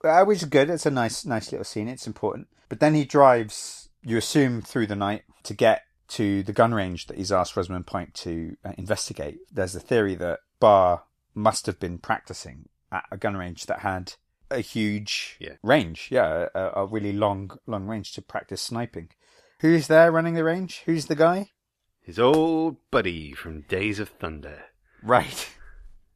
Uh, which is good. It's a nice, nice little scene. It's important. But then he drives, you assume, through the night to get to the gun range that he's asked Rosamund Point to uh, investigate. There's a theory that Barr must have been practicing at a gun range that had a huge yeah. range, yeah, a, a really long long range to practice sniping. Who's there running the range? Who's the guy? his old buddy from days of thunder right